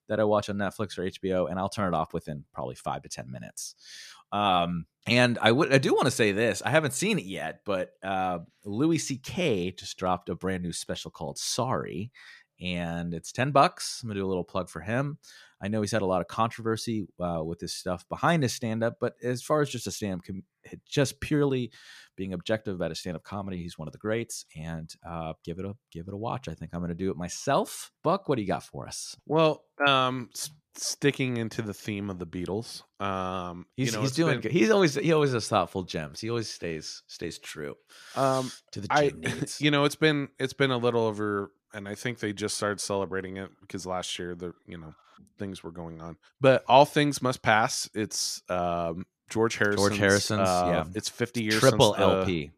that I watch on Netflix or HBO, and I'll turn it off within probably five to ten minutes. Um, and I would, I do want to say this. I haven't seen it yet, but uh, Louis C.K. just dropped a brand new special called Sorry and it's 10 bucks i'm gonna do a little plug for him i know he's had a lot of controversy uh, with his stuff behind his stand up but as far as just a stand up comm- just purely being objective about a stand-up comedy, he's one of the greats, and uh, give it a give it a watch. I think I'm going to do it myself. Buck, what do you got for us? Well, um, st- sticking into the theme of the Beatles, um, he's, you know, he's doing. Been... Good. He's always he always has thoughtful gems. He always stays stays true um, to the. I, you know it's been it's been a little over, and I think they just started celebrating it because last year the you know things were going on, but, but all things must pass. It's. Um, George Harrison. George Harrison's, George Harrison's uh, Yeah, it's fifty years. Triple since the,